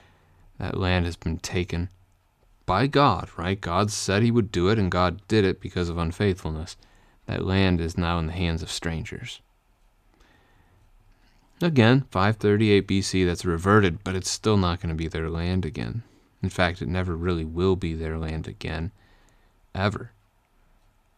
That land has been taken by God, right? God said he would do it, and God did it because of unfaithfulness. That land is now in the hands of strangers. Again, 538 BC, that's reverted, but it's still not going to be their land again. In fact, it never really will be their land again, ever.